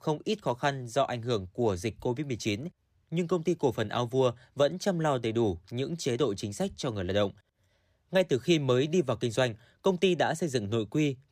không ít khó khăn do ảnh hưởng của dịch Covid-19, nhưng công ty cổ phần Ao Vua vẫn chăm lo đầy đủ những chế độ chính sách cho người lao động. Ngay từ khi mới đi vào kinh doanh, công ty đã xây dựng nội quy,